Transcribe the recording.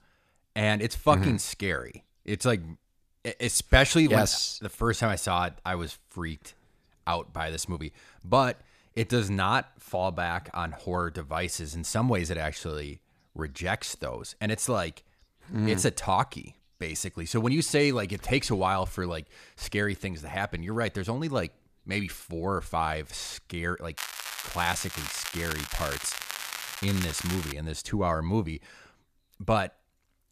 And it's fucking mm-hmm. scary. It's like, especially when yes. the first time I saw it, I was freaked out by this movie. But it does not fall back on horror devices. In some ways, it actually rejects those. And it's like, mm. it's a talkie, basically. So when you say, like, it takes a while for like scary things to happen, you're right. There's only like maybe four or five scare, like classically scary parts in this movie, in this two hour movie. But.